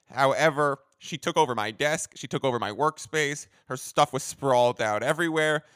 However, she took over my desk, she took over my workspace, her stuff was sprawled out everywhere.